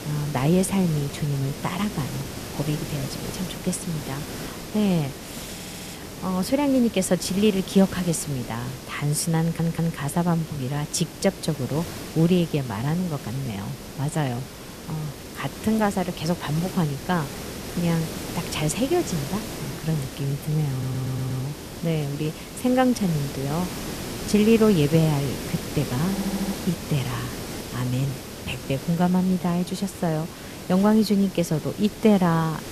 나의 삶이 주님을 따라가는 고백이 되어지면 참 좋겠습니다. 네. 어 소량기 님께서 진리를 기억하겠습니다. 단순한 가사 반복이라 직접적으로 우리에게 말하는 것 같네요. 맞아요. 어 같은 가사를 계속 반복하니까 그냥 딱잘 새겨진다 아, 그런 느낌이 드네요. 네 우리 생강차님도요 진리로 예배할 그때가 이때라 아멘. 백배 공감합니다. 해주셨어요 영광이 주님께서도 이때라